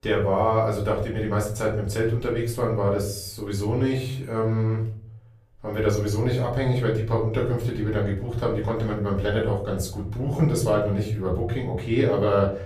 der war, also dachte mir, die meiste Zeit mit dem Zelt unterwegs waren, war das sowieso nicht. Ähm, waren wir da sowieso nicht abhängig, weil die paar Unterkünfte, die wir dann gebucht haben, die konnte man über den Planet auch ganz gut buchen. Das war halt nur nicht über Booking, okay, aber